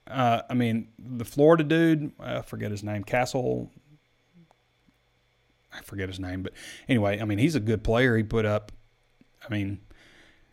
Uh, I mean, the Florida dude. I forget his name. Castle. I forget his name, but anyway, I mean, he's a good player. He put up. I mean